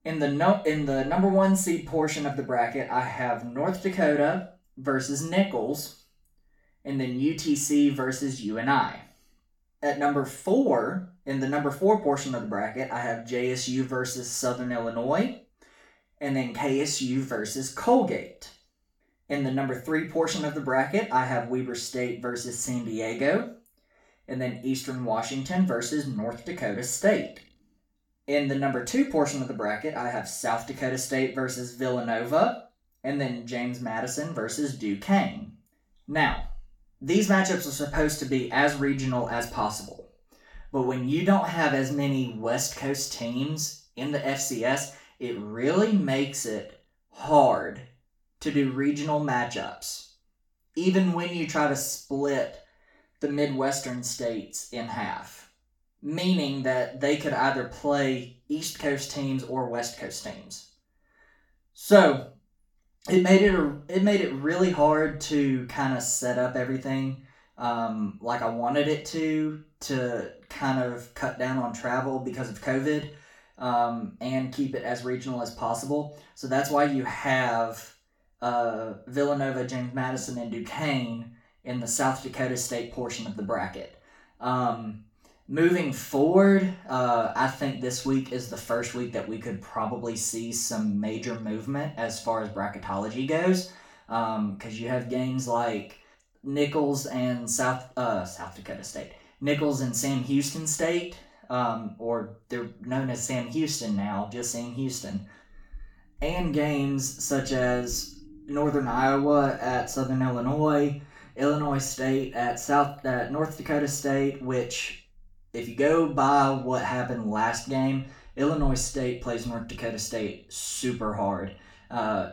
In the no- in the number 1 seed portion of the bracket, I have North Dakota versus Nichols, and then UTC versus U and I. At number 4, in the number 4 portion of the bracket, I have JSU versus Southern Illinois. And then KSU versus Colgate. In the number three portion of the bracket, I have Weber State versus San Diego, and then Eastern Washington versus North Dakota State. In the number two portion of the bracket, I have South Dakota State versus Villanova, and then James Madison versus Duquesne. Now, these matchups are supposed to be as regional as possible, but when you don't have as many West Coast teams, in the FCS it really makes it hard to do regional matchups even when you try to split the midwestern states in half meaning that they could either play east coast teams or west coast teams so it made it a, it made it really hard to kind of set up everything um, like i wanted it to to kind of cut down on travel because of covid um, and keep it as regional as possible. So that's why you have uh, Villanova, James Madison, and Duquesne in the South Dakota State portion of the bracket. Um, moving forward, uh, I think this week is the first week that we could probably see some major movement as far as bracketology goes. Because um, you have games like Nichols and South, uh, South Dakota State, Nichols and Sam Houston State. Um, or they're known as Sam Houston now, just Sam Houston. And games such as Northern Iowa at Southern Illinois, Illinois State at South at North Dakota State. Which, if you go by what happened last game, Illinois State plays North Dakota State super hard. Uh,